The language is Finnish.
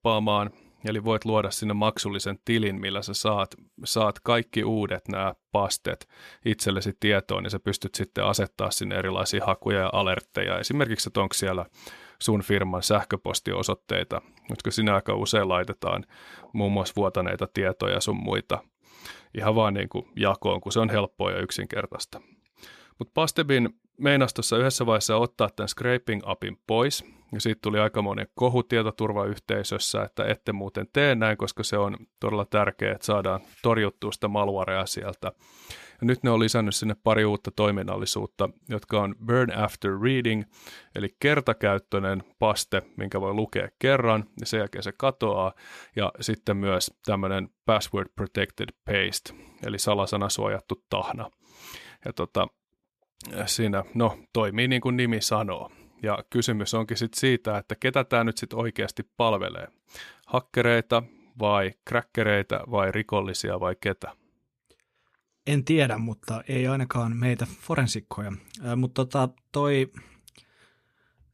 Eli voit luoda sinne maksullisen tilin, millä sä saat, saat kaikki uudet nämä pastet itsellesi tietoon niin sä pystyt sitten asettaa sinne erilaisia hakuja ja alerteja. Esimerkiksi, että onko siellä sun firman sähköpostiosoitteita, jotka sinä aika usein laitetaan muun muassa vuotaneita tietoja sun muita ihan vaan niin kuin jakoon, kun se on helppoa ja yksinkertaista. Mutta Pastebin meinasi yhdessä vaiheessa ottaa tämän scraping-apin pois, ja siitä tuli aika monen kohu tietoturvayhteisössä, että ette muuten tee näin, koska se on todella tärkeää, että saadaan torjuttua sitä malwarea sieltä. Ja nyt ne on lisännyt sinne pari uutta toiminnallisuutta, jotka on burn after reading, eli kertakäyttöinen paste, minkä voi lukea kerran, ja sen jälkeen se katoaa, ja sitten myös tämmöinen password protected paste, eli salasana suojattu tahna. Ja tota, siinä no, toimii niin kuin nimi sanoo. Ja kysymys onkin sit siitä, että ketä tämä nyt sit oikeasti palvelee. Hakkereita vai kräkkereitä vai rikollisia vai ketä? En tiedä, mutta ei ainakaan meitä forensikkoja. Äh, mutta tota, toi...